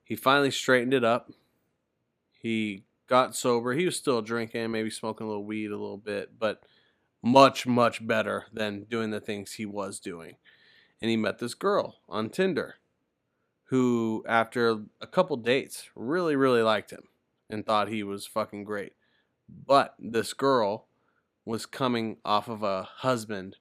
He finally straightened it up. He got sober. He was still drinking, maybe smoking a little weed a little bit, but much, much better than doing the things he was doing. And he met this girl on Tinder who, after a couple dates, really, really liked him. And thought he was fucking great. But this girl was coming off of a husband